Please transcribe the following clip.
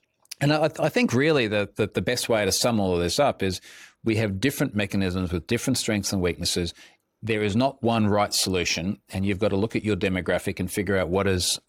And I, I think really that the, the best way to sum all of this up is. We have different mechanisms with different strengths and weaknesses. There is not one right solution, and you've got to look at your demographic and figure out what is